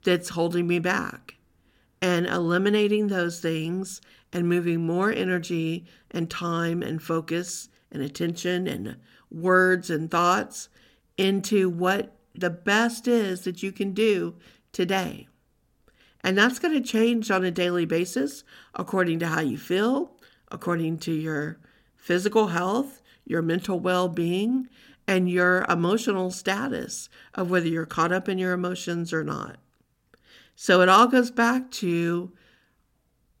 that's holding me back? And eliminating those things and moving more energy and time and focus and attention and words and thoughts into what the best is that you can do today. And that's going to change on a daily basis according to how you feel, according to your physical health, your mental well being, and your emotional status of whether you're caught up in your emotions or not. So it all goes back to